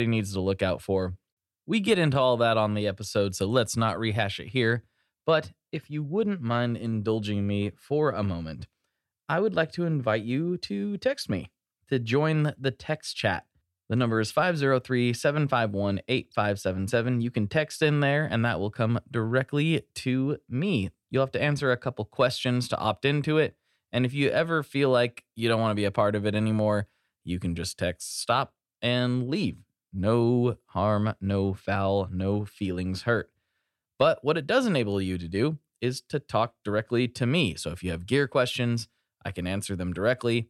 needs to look out for. We get into all that on the episode, so let's not rehash it here. But if you wouldn't mind indulging me for a moment, I would like to invite you to text me to join the text chat. The number is 503 751 8577. You can text in there, and that will come directly to me. You'll have to answer a couple questions to opt into it. And if you ever feel like you don't want to be a part of it anymore, you can just text stop and leave. No harm, no foul, no feelings hurt. But what it does enable you to do is to talk directly to me. So if you have gear questions, I can answer them directly.